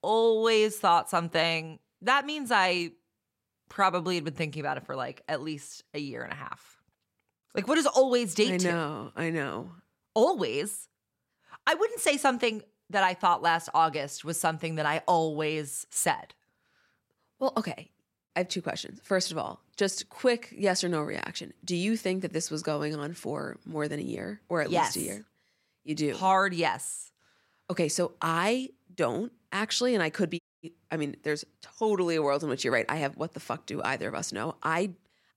always thought something that means i Probably had been thinking about it for like at least a year and a half. Like, what is always date? I know, to? I know. Always, I wouldn't say something that I thought last August was something that I always said. Well, okay. I have two questions. First of all, just quick yes or no reaction. Do you think that this was going on for more than a year or at yes. least a year? You do hard yes. Okay so I don't actually and I could be I mean there's totally a world in which you're right I have what the fuck do either of us know I